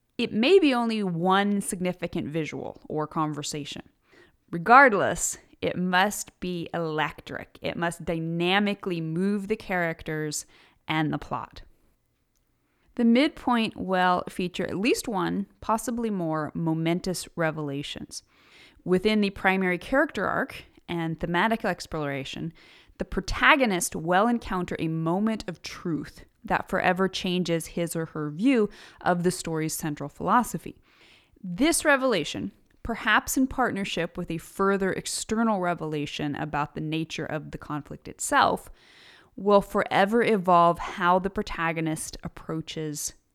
it may be only one significant visual or conversation. Regardless, it must be electric, it must dynamically move the characters and the plot. The midpoint will feature at least one, possibly more, momentous revelations. Within the primary character arc and thematic exploration, the protagonist will encounter a moment of truth that forever changes his or her view of the story's central philosophy. This revelation, perhaps in partnership with a further external revelation about the nature of the conflict itself, Will forever evolve how the protagonist approaches